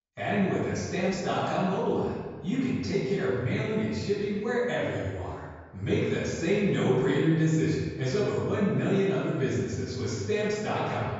And with the stamps.com mobile app, you can take care of mailing and shipping wherever you are. Make the same no-brainer decision as over 1 million other businesses with stamps.com.